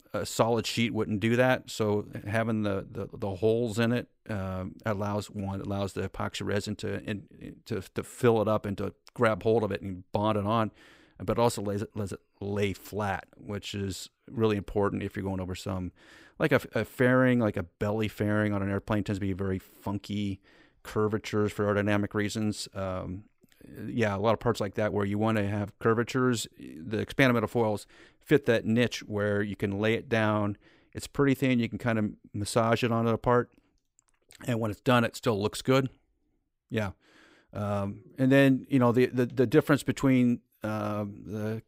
a solid sheet wouldn't do that. So having the, the, the holes in it um, allows one allows the epoxy resin to in, to to fill it up and to grab hold of it and bond it on. But it also lets lays, lays it lay flat, which is really important if you're going over some like a, a fairing, like a belly fairing on an airplane, it tends to be very funky curvatures for aerodynamic reasons. Um, yeah, a lot of parts like that where you want to have curvatures. The expanded metal foils fit that niche where you can lay it down. It's pretty thin. You can kind of massage it on it apart. And when it's done, it still looks good. Yeah. Um, and then, you know, the, the, the difference between uh, the